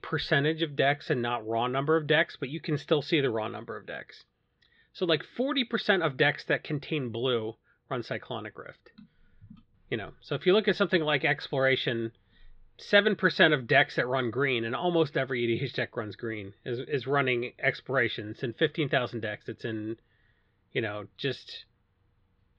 percentage of decks and not raw number of decks but you can still see the raw number of decks so like 40% of decks that contain blue run cyclonic rift you know so if you look at something like exploration 7% of decks that run green and almost every edh deck runs green is, is running exploration it's in 15,000 decks it's in you know just